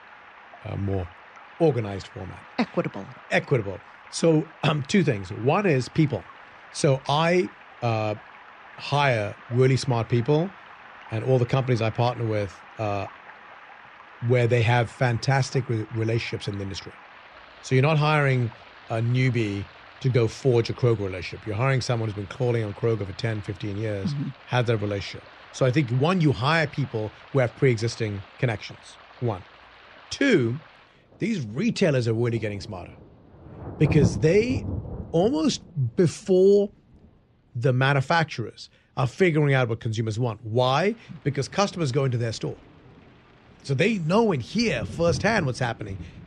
uh, more organized format equitable equitable so um two things one is people so i uh, hire really smart people and all the companies i partner with uh, where they have fantastic re- relationships in the industry so you're not hiring a newbie to go forge a kroger relationship you're hiring someone who's been calling on kroger for 10 15 years mm-hmm. have that relationship so i think one you hire people who have pre-existing connections one two these retailers are really getting smarter because they almost before the manufacturers are figuring out what consumers want. Why? Because customers go into their store. So they know and hear firsthand what's happening.